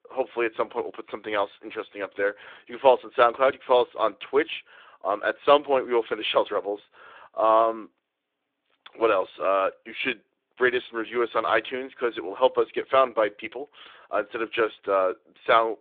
hopefully at some point we'll put something else interesting up there. You can follow us on SoundCloud. You can follow us on Twitch. Um, at some point, we will finish Shell's Rebels. Um, what else? Uh, you should rate us and review us on iTunes because it will help us get found by people uh, instead of just uh,